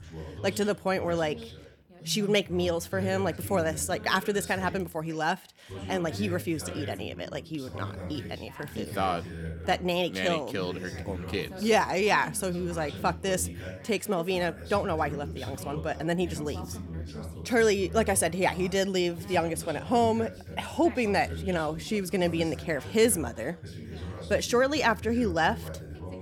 like to the point where like she would make meals for him like before this like after this kind of happened before he left and like he refused to eat any of it like he would not eat any of her food he thought. That Nanny, Nanny killed. killed her own kids. Yeah, yeah. So he was like, fuck this, takes Melvina. Don't know why he left the youngest one, but, and then he just leaves. Charlie, like I said, yeah, he did leave the youngest one at home, hoping that, you know, she was going to be in the care of his mother. But shortly after he left,